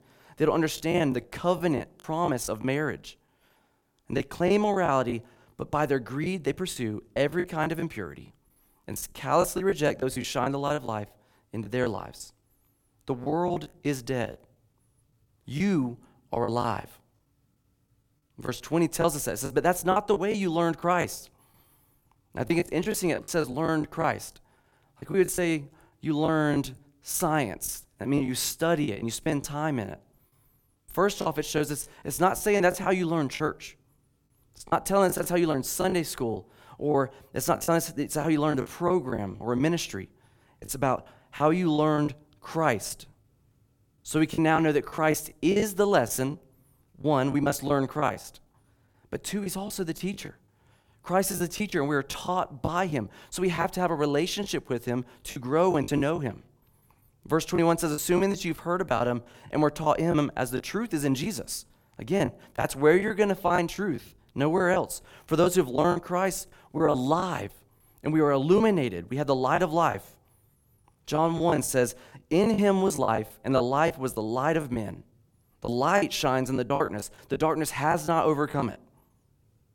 They don't understand the covenant promise of marriage. And they claim morality but by their greed they pursue every kind of impurity and callously reject those who shine the light of life into their lives. The world is dead. You are alive. Verse 20 tells us that it says, but that's not the way you learned Christ. And I think it's interesting, it says learned Christ. Like we would say, you learned science. I mean you study it and you spend time in it. First off, it shows us it's not saying that's how you learn church. It's not telling us that's how you learned Sunday school, or it's not telling us that it's how you learned a program or a ministry. It's about how you learned Christ. So we can now know that Christ is the lesson. One, we must learn Christ. But two, he's also the teacher. Christ is the teacher, and we are taught by him. So we have to have a relationship with him to grow and to know him. Verse 21 says Assuming that you've heard about him and were taught in him as the truth is in Jesus. Again, that's where you're going to find truth. Nowhere else. For those who have learned Christ, we're alive and we are illuminated. We have the light of life. John 1 says, In him was life, and the life was the light of men. The light shines in the darkness, the darkness has not overcome it.